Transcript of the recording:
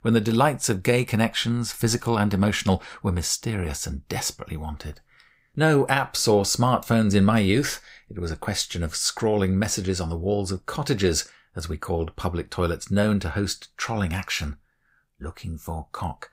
when the delights of gay connections, physical and emotional, were mysterious and desperately wanted. No apps or smartphones in my youth. It was a question of scrawling messages on the walls of cottages as we called public toilets known to host trolling action. Looking for cock.